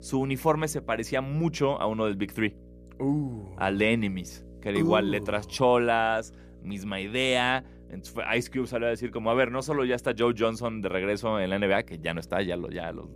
su uniforme se parecía mucho a uno del Big Three. Uh-huh. Al de Enemies, que era igual, uh-huh. letras cholas misma idea. Ice Cube salió a decir, como, a ver, no solo ya está Joe Johnson de regreso en la NBA, que ya no está, ya, lo, ya los,